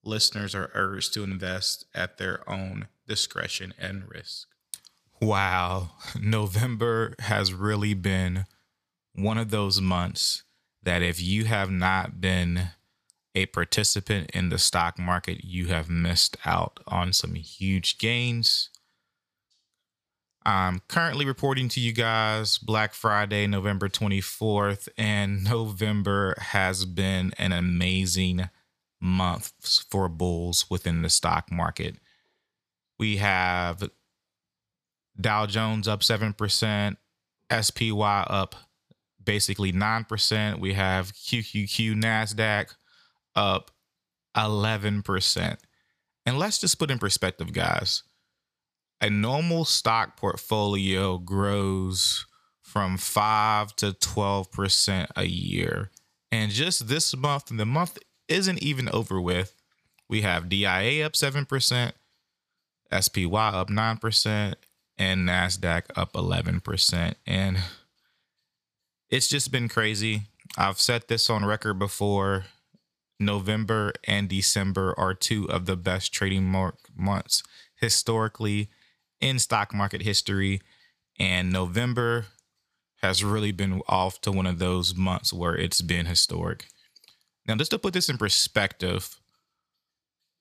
Listeners are urged to invest at their own discretion and risk. Wow, November has really been one of those months That if you have not been a participant in the stock market, you have missed out on some huge gains. I'm currently reporting to you guys Black Friday, November 24th, and November has been an amazing month for bulls within the stock market. We have Dow Jones up 7%, SPY up. Basically nine percent. We have QQQ Nasdaq up eleven percent. And let's just put in perspective, guys. A normal stock portfolio grows from five to twelve percent a year. And just this month, and the month isn't even over. With we have DIA up seven percent, SPY up nine percent, and Nasdaq up eleven percent. And it's just been crazy i've set this on record before november and december are two of the best trading mark months historically in stock market history and november has really been off to one of those months where it's been historic now just to put this in perspective